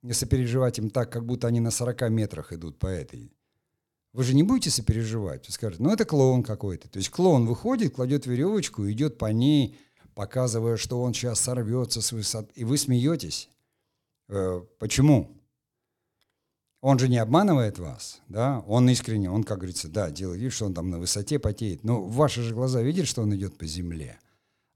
сопереживать им так, как будто они на 40 метрах идут по этой. Вы же не будете сопереживать. Вы скажете, ну, это клоун какой-то. То есть клоун выходит, кладет веревочку идет по ней показывая, что он сейчас сорвется с высоты. И вы смеетесь. Почему? Он же не обманывает вас, да? Он искренне, он, как говорится, да, делает вид, что он там на высоте потеет. Но ваши же глаза видят, что он идет по земле,